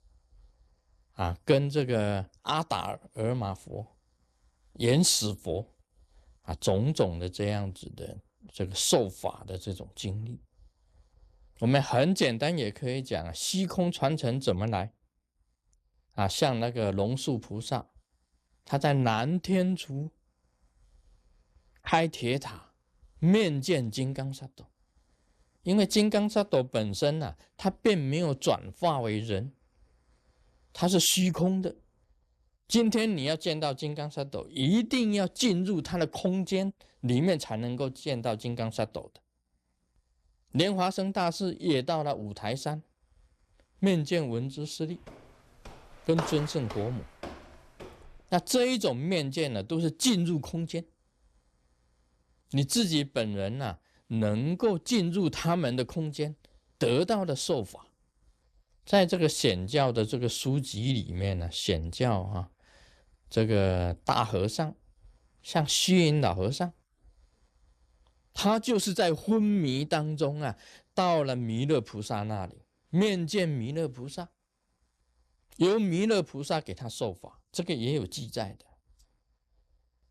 ，啊，跟这个阿达尔,尔玛佛、原始佛，啊，种种的这样子的这个受法的这种经历，我们很简单也可以讲，虚空传承怎么来？啊，像那个龙树菩萨，他在南天竺开铁塔，面见金刚萨埵。因为金刚沙斗本身啊，它并没有转化为人，它是虚空的。今天你要见到金刚沙斗，一定要进入它的空间里面才能够见到金刚沙斗的。莲华生大师也到了五台山，面见文殊师利跟尊圣佛母。那这一种面见呢，都是进入空间。你自己本人呐、啊。能够进入他们的空间，得到的受法，在这个显教的这个书籍里面呢、啊，显教哈、啊，这个大和尚，像虚云老和尚，他就是在昏迷当中啊，到了弥勒菩萨那里面见弥勒菩萨，由弥勒菩萨给他受法，这个也有记载的